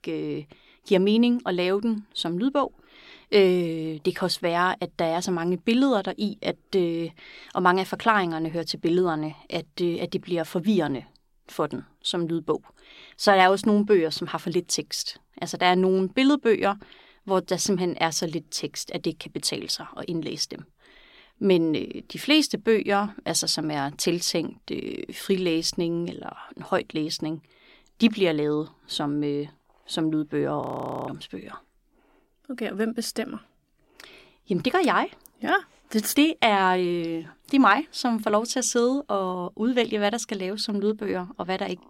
øh, giver mening at lave den som lydbog. Øh, det kan også være, at der er så mange billeder der i, øh, og mange af forklaringerne hører til billederne, at, øh, at det bliver forvirrende. For den som lydbog. Så der er der også nogle bøger, som har for lidt tekst. Altså, der er nogle billedbøger, hvor der simpelthen er så lidt tekst, at det ikke kan betale sig at indlæse dem. Men øh, de fleste bøger, altså som er tiltænkt øh, frilæsning eller en højt læsning, de bliver lavet som, øh, som lydbøger ungdomsbøger. Okay, og hvem bestemmer? Jamen det gør jeg. Ja. Det er, det er mig, som får lov til at sidde og udvælge, hvad der skal laves som lydbøger, og hvad der